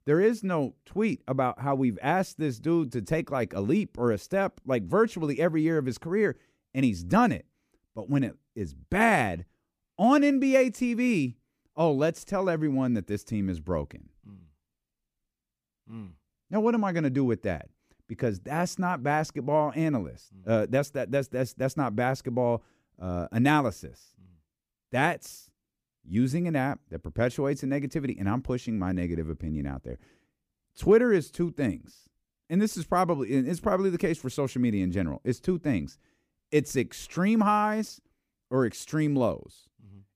There is no tweet about how we've asked this dude to take like a leap or a step like virtually every year of his career and he's done it. But when it is bad on NBA TV, oh let's tell everyone that this team is broken mm. Mm. now what am i going to do with that because that's not basketball analysis mm-hmm. uh, that's, that, that's, that's, that's not basketball uh, analysis mm. that's using an app that perpetuates a negativity and i'm pushing my negative opinion out there twitter is two things and this is probably it's probably the case for social media in general it's two things it's extreme highs or extreme lows